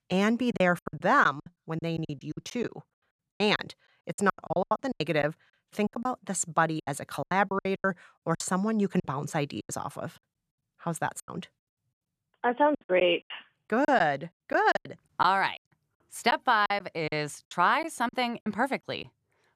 and be there for them when they need you too. And it's not all about the negative. Think about this buddy as a collaborator or someone you can bounce ideas off of. How's that sound? That sounds great. Good, good. All right. Step five is try something imperfectly.